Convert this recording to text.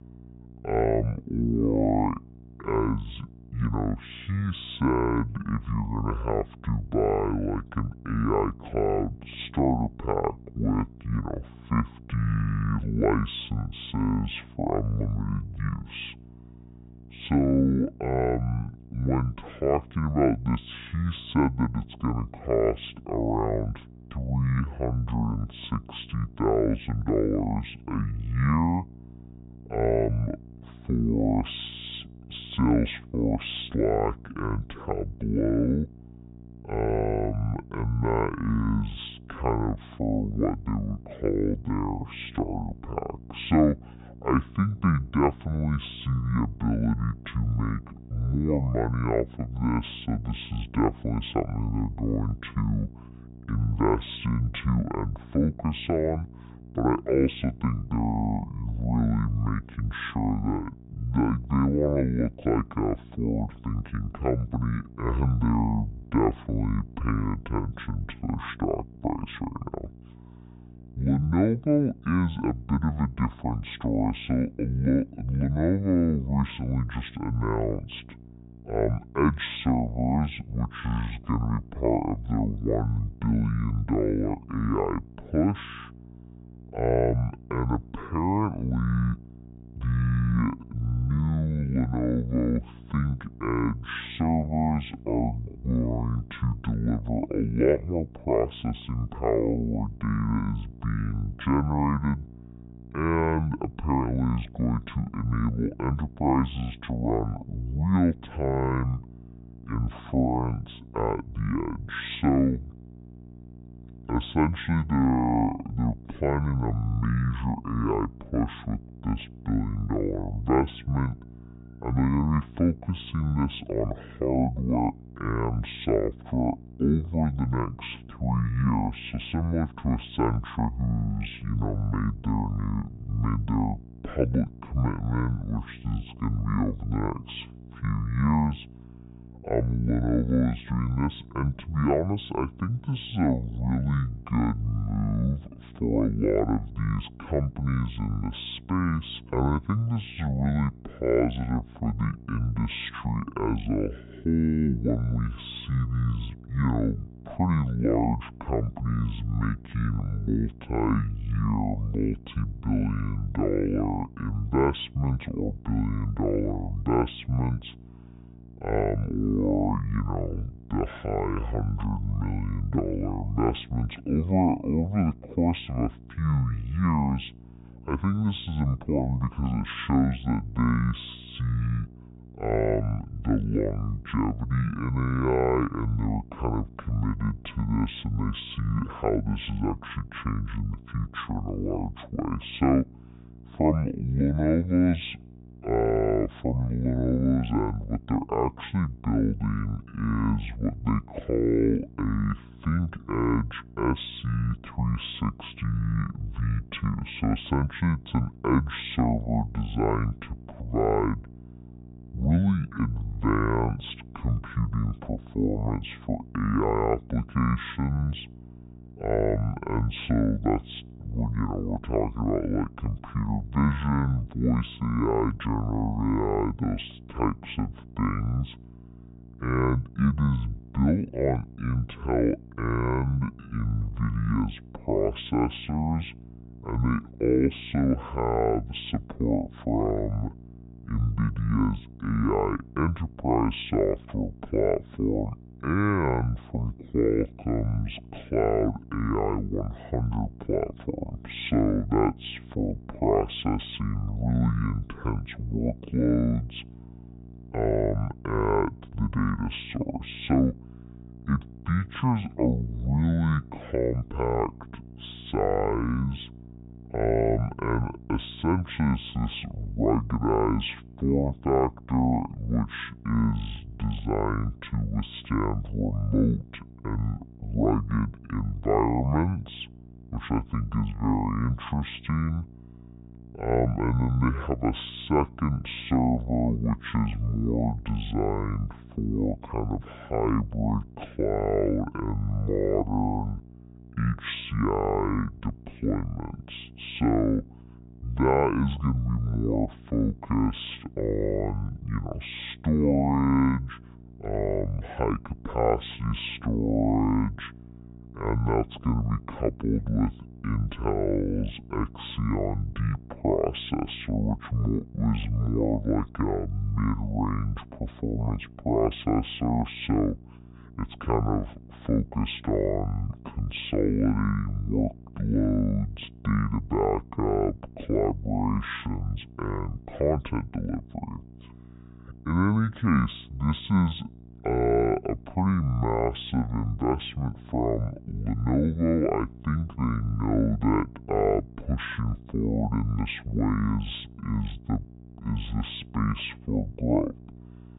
um, or as you know he said if you're going to have to buy like an ai cloud starter pack with you know 50 licenses for unlimited use so um, when talking about this, he said that it's going to cost around three hundred and sixty thousand dollars a year um, for Salesforce, Slack, and Tableau, um, and that is kind of for what they would call their starter pack. So I think they definitely see the ability to make more money off of this. So this is definitely something they're going to invest into and focus on. But I also think they're really making sure that like they want to look like a forward-thinking company, and they're definitely paying attention to their stock price right now. Lenovo is a bit of a different story. So lo- Lenovo recently just announced um, Edge servers, which is going to be part of their one billion dollar AI push. Um, and apparently, the new Lenovo Think Edge servers are going to deliver a lot more processing power where data is being generated, and apparently is going to enable enterprises to run real time inference at the edge. So essentially, they're they're planning a major AI push with this billion dollar investment. And they're going to be focusing this on hardware and software over the next three years. So similar to Accenture, who's you know made their new made their public commitment, which is going to be over the next few years. Um, Lenovo is doing this, and to be honest, I think this is a really good move for a lot of these companies in the space. And I think this is really positive for the industry as a whole when we see these you know pretty large companies making multi-year, multi-billion dollar investments or billion dollar investments. Um, or you know the high hundred million dollar investments over over the course of a few years. I think this is important because it shows that they see um, the longevity in AI and they're kind of committed to this and they see how this is actually changing the future in a large way. So from Lenovo's uh, from Lenovo's end, what they're actually building is what they call a ThinkEdge SE Edge SE360v2. So essentially, it's an edge server designed to provide really advanced computing performance for AI applications. Um, and so that's where, you know, we're talking about like computer vision, voice AI, generative AI, those types of things. And it is built on Intel and NVIDIA's processors. And they also have support from NVIDIA's AI Enterprise software platform and from Qualcomm's Cloud AI 100 platform. So that's for processing really intense workloads um, at the data source. So it features a really compact size. Um, and essentially it's this ruggedized form factor which is designed to withstand remote and rugged environments which i think is very interesting um, and then they have a second server which is more designed for kind of hybrid cloud and modern hci deployments so that is going to be more focused on you know storage um, high capacity storage and that's going to be coupled with Intel's Xeon Deep processor, which was more of like a mid-range performance processor. So it's kind of focused on consolidating workloads, data backup, collaborations, and content delivery. In any case, this is a pretty massive investment from Lenovo. I think they know that pushing forward in this way is is the is the space for growth.